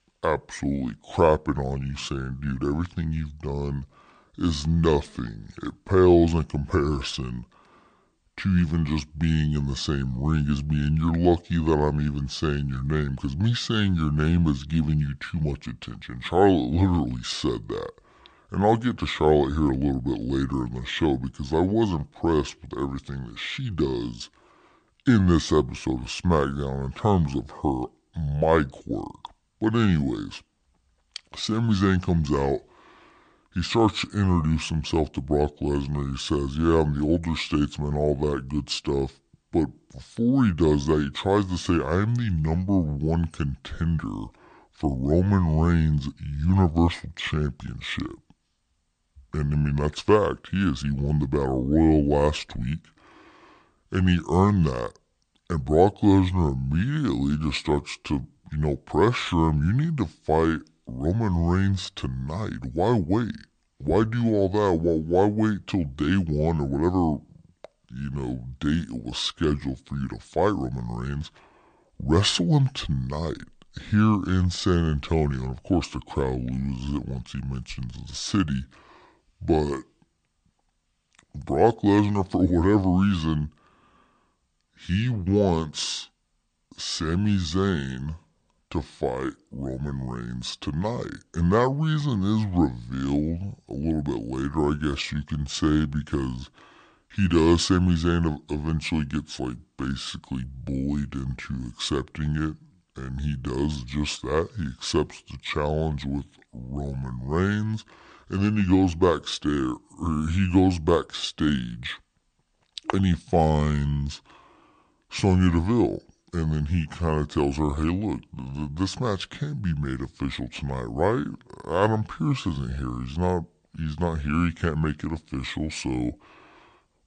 absolutely crapping on you, saying, "Dude, everything you've done is nothing. It pales in comparison." To even just being in the same ring as me. And you're lucky that I'm even saying your name. Because me saying your name is giving you too much attention. Charlotte literally said that. And I'll get to Charlotte here a little bit later in the show because I was impressed with everything that she does in this episode of SmackDown in terms of her mic work. But, anyways, Sami Zayn comes out, he starts to introduce himself to Brock Lesnar. He says, Yeah, I'm the older statesman, all that good stuff. But before he does that, he tries to say, I am the number one contender for Roman Reigns Universal Championship. And I mean, that's fact. He is. He won the Battle Royal last week and he earned that. And Brock Lesnar immediately just starts to, you know, pressure him. You need to fight Roman Reigns tonight. Why wait? Why do all that? Why, why wait till day one or whatever, you know, date it was scheduled for you to fight Roman Reigns? Wrestle him tonight here in San Antonio. And of course, the crowd loses it once he mentions the city. But Brock Lesnar, for whatever reason, he wants Sami Zayn. To fight Roman Reigns tonight, and that reason is revealed a little bit later. I guess you can say because he does. Sami Zayn eventually gets like basically bullied into accepting it, and he does just that. He accepts the challenge with Roman Reigns, and then he goes backstage. He goes backstage, and he finds Sonya Deville, and then he kind of tells her, "Hey, look, th- th- this match can't be made official tonight, right? Adam Pierce isn't here. He's not. He's not here. He can't make it official. So,